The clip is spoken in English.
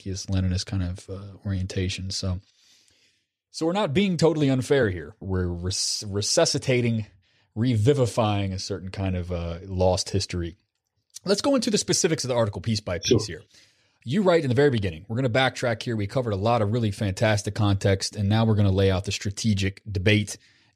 kind of uh, orientation so so we're not being totally unfair here we're res- resuscitating revivifying a certain kind of uh, lost history Let's go into the specifics of the article piece by piece sure. here. You write in the very beginning, we're going to backtrack here. We covered a lot of really fantastic context, and now we're going to lay out the strategic debate